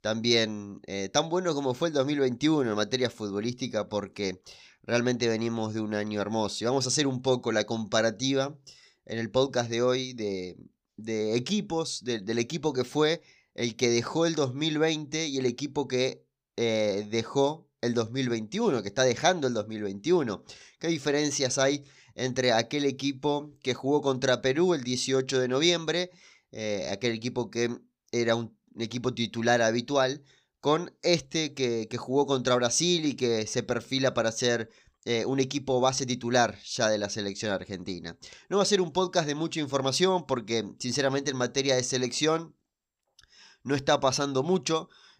también eh, tan bueno como fue el 2021 en materia futbolística porque realmente venimos de un año hermoso. Y vamos a hacer un poco la comparativa en el podcast de hoy de de equipos, de, del equipo que fue el que dejó el 2020 y el equipo que eh, dejó el 2021, que está dejando el 2021. ¿Qué diferencias hay entre aquel equipo que jugó contra Perú el 18 de noviembre, eh, aquel equipo que era un equipo titular habitual, con este que, que jugó contra Brasil y que se perfila para ser... Eh, un equipo base titular ya de la selección argentina. No va a ser un podcast de mucha información porque sinceramente en materia de selección no está pasando mucho